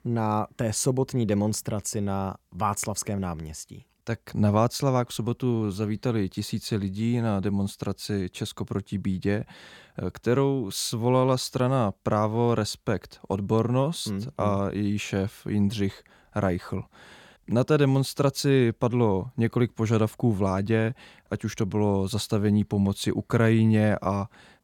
na té sobotní demonstraci na Václavském náměstí? Tak na Václavák v sobotu zavítali tisíce lidí na demonstraci Česko proti bídě, kterou svolala strana Právo, Respekt, Odbornost a její šéf Jindřich Reichl. Na té demonstraci padlo několik požadavků vládě, ať už to bylo zastavení pomoci Ukrajině a